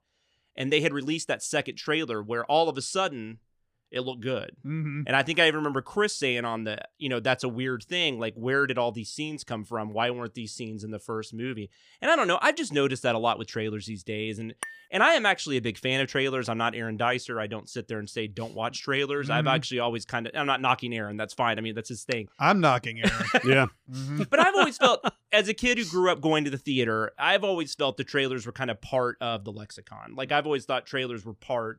And they had released that second trailer where all of a sudden, it looked good. Mm-hmm. And I think I even remember Chris saying on the, you know, that's a weird thing. Like, where did all these scenes come from? Why weren't these scenes in the first movie? And I don't know. I just noticed that a lot with trailers these days. And, and I am actually a big fan of trailers. I'm not Aaron Dicer. I don't sit there and say, don't watch trailers. Mm-hmm. I've actually always kind of... I'm not knocking Aaron. That's fine. I mean, that's his thing. I'm knocking Aaron. yeah. Mm-hmm. But I've always felt... As a kid who grew up going to the theater, I've always felt the trailers were kind of part of the lexicon. Like I've always thought trailers were part